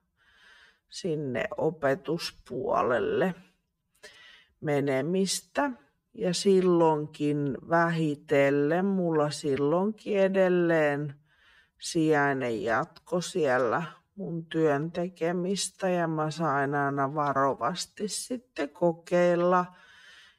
sinne opetuspuolelle menemistä ja silloinkin vähitellen, mulla silloinkin edelleen sijainen jatko siellä mun työn tekemistä ja mä sain aina varovasti sitten kokeilla